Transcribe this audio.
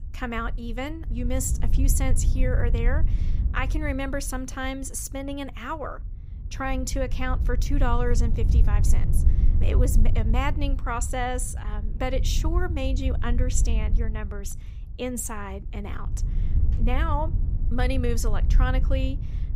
come out even. You missed a few cents here or there. I can remember sometimes spending an hour trying to account for $2.55. It was a maddening process, um, but it sure made you understand your numbers inside and out. Now, money moves electronically.